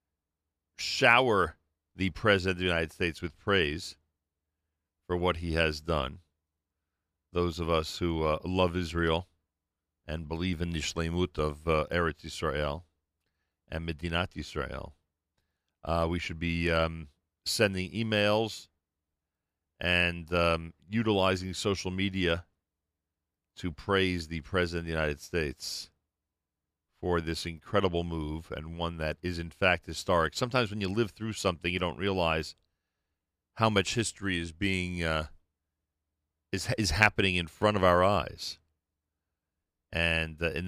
shower the president of the United States with praise for what he has done. Those of us who uh, love Israel and believe in the Shleimut of Eretz uh, Israel and Medinat Israel, uh, we should be um, sending emails. And um, utilizing social media to praise the President of the United States for this incredible move, and one that is, in fact, historic. Sometimes when you live through something, you don't realize how much history is being, uh, is, is happening in front of our eyes. And uh, in